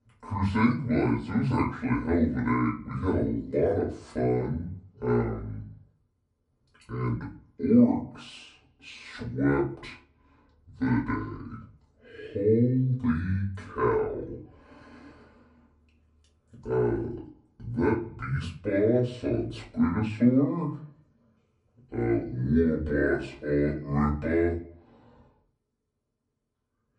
crusade wise it was actually a hell of a day. We had a lot of fun um, and orcs swept the day. Holy cow uh, that beast boss on squigasaur, uh, war boss ripper